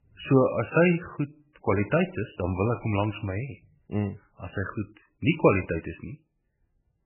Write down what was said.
Mm so as sy goed kwaliteit is dan wil ek hom langs my hê. Mm. As hy goed nie kwaliteit is nie,